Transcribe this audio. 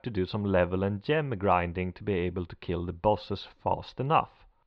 to do some level and gem grinding to be able to kill the bosses fast enough.